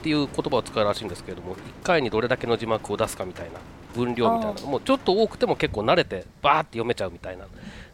ていう言葉を使うらしいんですけれども1回にどれだけの字幕を出すかみたいな分量みたいなのもちょっと多くても結構慣れてばーって読めちゃうみたいな